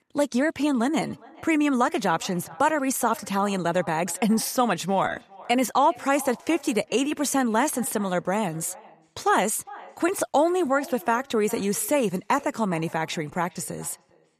like European linen, premium luggage options, buttery soft Italian leather bags, and so much more. And is all priced at 50 to 80% less than similar brands. Plus, Quince only works with factories that use safe and ethical manufacturing practices.